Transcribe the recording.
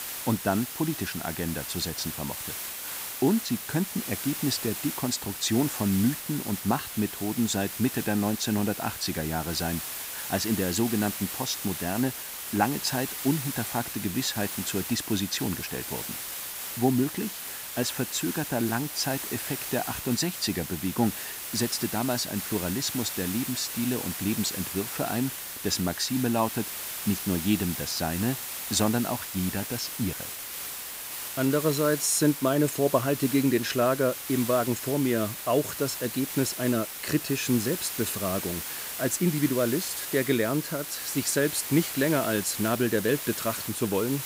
und dann politischen Agenda zu setzen vermochte. Und sie könnten Ergebnis der Dekonstruktion von Mythen und Machtmethoden seit Mitte der 1980er Jahre sein, als in der sogenannten Postmoderne lange Zeit unhinterfragte Gewissheiten zur Disposition gestellt wurden. Womöglich, als verzögerter Langzeiteffekt der 68er Bewegung setzte damals ein Pluralismus der Lebensstile und Lebensentwürfe ein, dessen Maxime lautet, nicht nur jedem das Seine, sondern auch jeder das ihre. Andererseits sind meine Vorbehalte gegen den Schlager im Wagen vor mir auch das Ergebnis einer kritischen Selbstbefragung, als Individualist, der gelernt hat, sich selbst nicht länger als Nabel der Welt betrachten zu wollen,